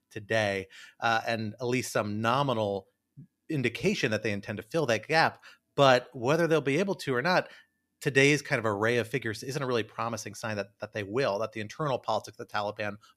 today, uh, and at least some nominal indication that they intend to fill that gap. But whether they'll be able to or not, today's kind of array of figures isn't a really promising sign that, that they will, that the internal politics of the Taliban